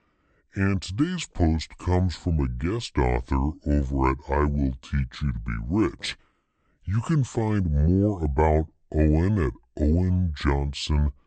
And today's post comes from a guest author over at I Will Teach Rich. You can find more about Owen at